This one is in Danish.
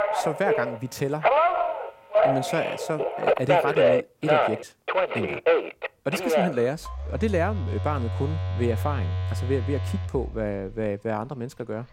så hver gang vi tæller, jamen så, så er det rettet mod et objekt en gang. Og det skal simpelthen læres. Og det lærer barnet kun ved erfaring. Altså ved, ved at kigge på, hvad, hvad, hvad andre mennesker gør.